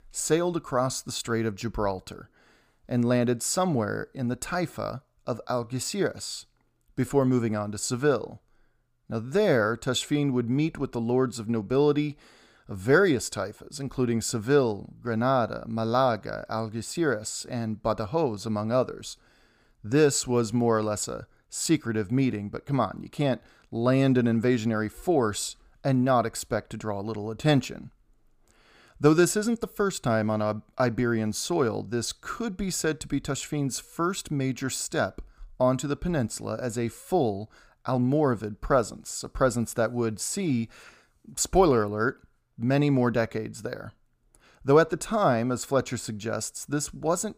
sailed across the strait of gibraltar and landed somewhere in the taifa of algeciras before moving on to seville now there tashfin would meet with the lords of nobility of various taifas including seville granada malaga algeciras and badajoz among others this was more or less a. Secretive meeting, but come on, you can't land an invasionary force and not expect to draw a little attention. Though this isn't the first time on a Iberian soil, this could be said to be Tushfin's first major step onto the peninsula as a full Almoravid presence, a presence that would see, spoiler alert, many more decades there. Though at the time, as Fletcher suggests, this wasn't